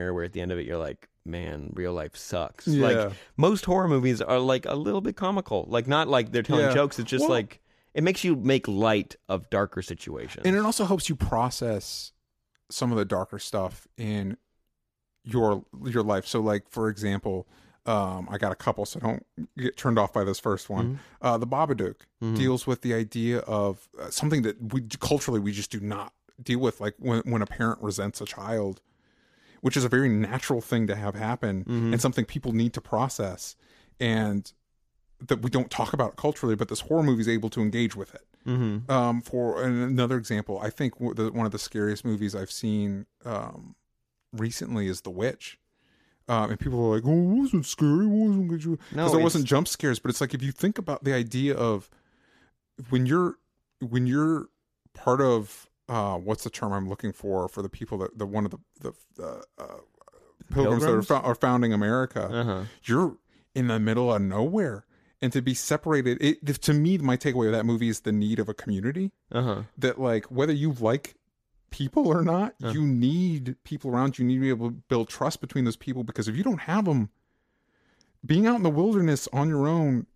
where at the end of it you're like man real life sucks yeah. like most horror movies are like a little bit comical like not like they're telling yeah. jokes it's just well, like it makes you make light of darker situations and it also helps you process some of the darker stuff in your your life so like for example um i got a couple so don't get turned off by this first one mm-hmm. uh the babadook mm-hmm. deals with the idea of something that we culturally we just do not deal with like when when a parent resents a child which is a very natural thing to have happen mm-hmm. and something people need to process and that we don't talk about it culturally but this horror movie's able to engage with it mm-hmm. um for another example i think one of the scariest movies i've seen um Recently, is the witch, um, and people are like, "Oh, was it scary." Wasn't because it no, Cause there wasn't jump scares. But it's like if you think about the idea of when you're when you're part of uh what's the term I'm looking for for the people that the one of the the uh, uh, pilgrims, pilgrims that are, fo- are founding America. Uh-huh. You're in the middle of nowhere, and to be separated, it to me my takeaway of that movie is the need of a community uh-huh. that, like, whether you like people or not yeah. you need people around you need to be able to build trust between those people because if you don't have them being out in the wilderness on your own